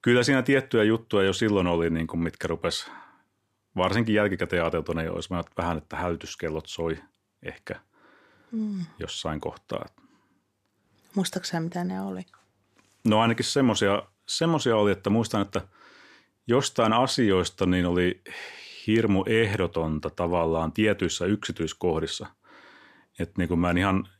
kyllä siinä tiettyjä juttuja jo silloin oli, niin kuin, mitkä rupes varsinkin jälkikäteen ajateltuna, olisi mennä, että vähän että hälytyskellot soi ehkä mm. jossain kohtaa. Muistatko sä, mitä ne oli? No ainakin semmoisia oli, että muistan, että jostain asioista niin oli hirmu ehdotonta tavallaan tietyissä yksityiskohdissa. Että niin kuin mä en ihan,